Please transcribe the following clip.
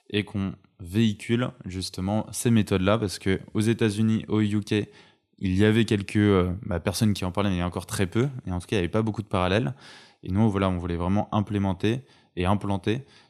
et qu'on véhicule justement ces méthodes là parce que aux états unis au uk il y avait quelques euh, bah, personnes qui en parlaient mais encore très peu et en tout cas il n'y avait pas beaucoup de parallèles et nous voilà on voulait vraiment implémenter et implanter